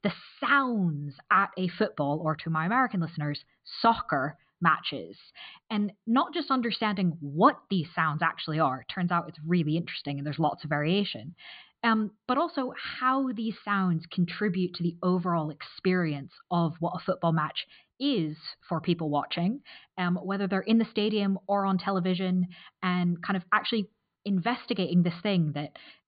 the sounds at a football or to my american listeners soccer matches and not just understanding what these sounds actually are turns out it's really interesting and there's lots of variation um, but also how these sounds contribute to the overall experience of what a football match is for people watching um, whether they're in the stadium or on television and kind of actually Investigating this thing that